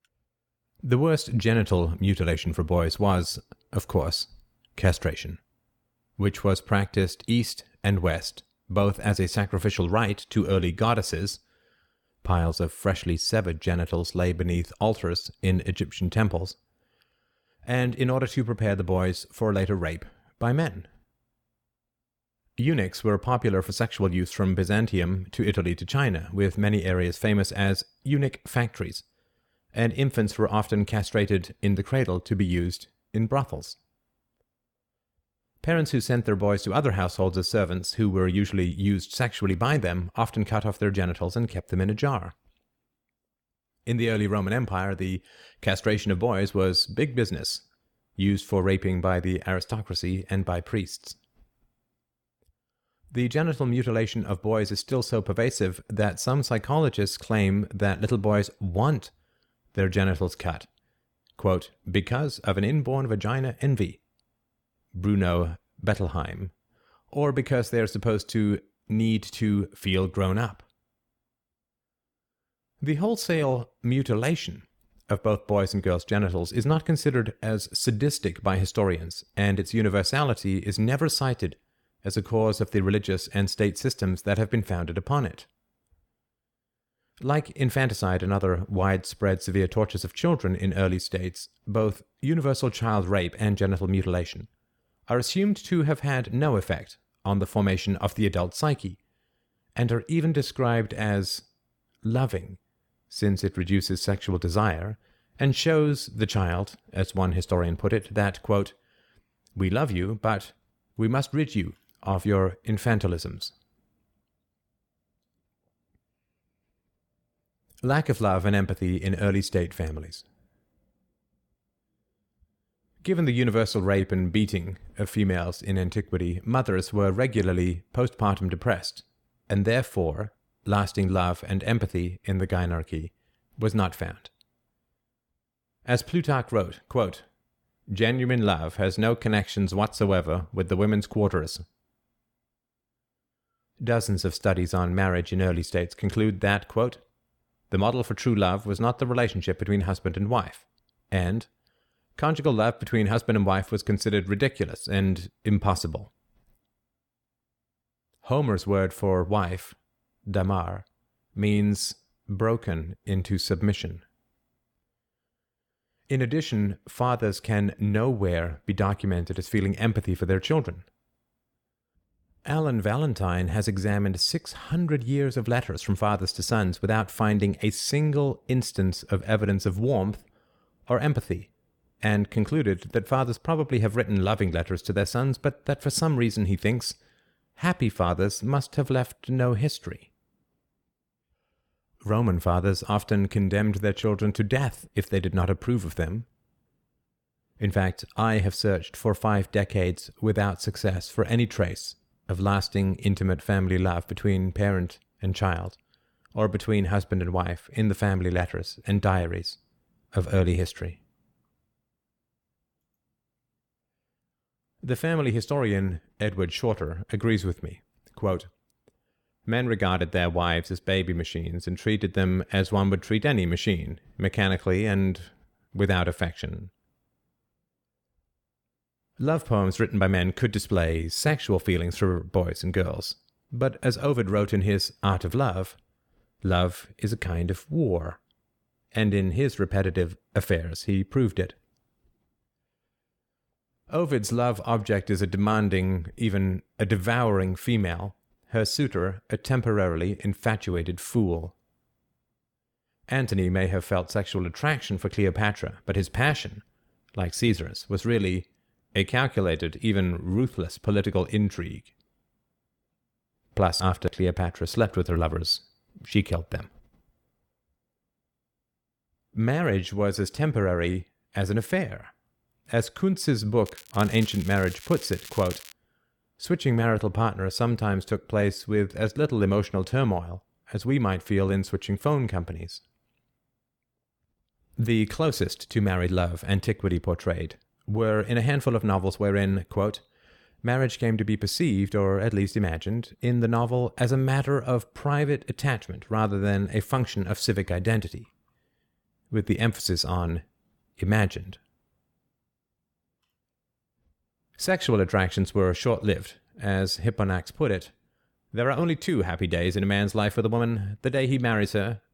The worst genital mutilation for boys was, of course, castration, which was practiced east and west. Both as a sacrificial rite to early goddesses, piles of freshly severed genitals lay beneath altars in Egyptian temples, and in order to prepare the boys for later rape by men. Eunuchs were popular for sexual use from Byzantium to Italy to China, with many areas famous as eunuch factories, and infants were often castrated in the cradle to be used in brothels. Parents who sent their boys to other households as servants, who were usually used sexually by them, often cut off their genitals and kept them in a jar. In the early Roman Empire, the castration of boys was big business, used for raping by the aristocracy and by priests. The genital mutilation of boys is still so pervasive that some psychologists claim that little boys want their genitals cut, quote, because of an inborn vagina envy. Bruno Bettelheim, or because they are supposed to need to feel grown up. The wholesale mutilation of both boys' and girls' genitals is not considered as sadistic by historians, and its universality is never cited as a cause of the religious and state systems that have been founded upon it. Like infanticide and other widespread severe tortures of children in early states, both universal child rape and genital mutilation. Are assumed to have had no effect on the formation of the adult psyche, and are even described as loving, since it reduces sexual desire and shows the child, as one historian put it, that, quote, We love you, but we must rid you of your infantilisms. Lack of love and empathy in early state families. Given the universal rape and beating of females in antiquity, mothers were regularly postpartum depressed, and therefore lasting love and empathy in the gynarchy was not found. As Plutarch wrote, quote, Genuine love has no connections whatsoever with the women's quarters. Dozens of studies on marriage in early states conclude that quote, the model for true love was not the relationship between husband and wife, and Conjugal love between husband and wife was considered ridiculous and impossible. Homer's word for wife, damar, means broken into submission. In addition, fathers can nowhere be documented as feeling empathy for their children. Alan Valentine has examined 600 years of letters from fathers to sons without finding a single instance of evidence of warmth or empathy. And concluded that fathers probably have written loving letters to their sons, but that for some reason, he thinks, happy fathers must have left no history. Roman fathers often condemned their children to death if they did not approve of them. In fact, I have searched for five decades without success for any trace of lasting intimate family love between parent and child, or between husband and wife, in the family letters and diaries of early history. The family historian Edward Shorter agrees with me. Quote, "Men regarded their wives as baby machines and treated them as one would treat any machine, mechanically and without affection. Love poems written by men could display sexual feelings for boys and girls, but as Ovid wrote in his Art of Love, love is a kind of war, and in his repetitive affairs he proved it." Ovid's love object is a demanding, even a devouring female, her suitor a temporarily infatuated fool. Antony may have felt sexual attraction for Cleopatra, but his passion, like Caesar's, was really a calculated, even ruthless political intrigue. Plus, after Cleopatra slept with her lovers, she killed them. Marriage was as temporary as an affair. As Kuntz's book on ancient marriage puts it, quote, switching marital partners sometimes took place with as little emotional turmoil as we might feel in switching phone companies. The closest to married love antiquity portrayed were in a handful of novels wherein, quote, marriage came to be perceived, or at least imagined, in the novel as a matter of private attachment rather than a function of civic identity, with the emphasis on imagined. Sexual attractions were short lived. As Hipponax put it, there are only two happy days in a man's life with a woman the day he marries her